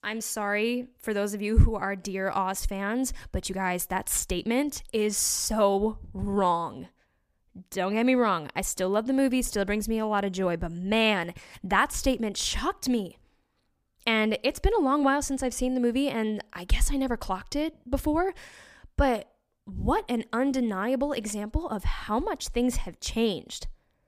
I'm sorry for those of you who are dear Oz fans, but you guys, that statement is so wrong. Don't get me wrong, I still love the movie, still brings me a lot of joy, but man, that statement shocked me. And it's been a long while since I've seen the movie, and I guess I never clocked it before, but what an undeniable example of how much things have changed.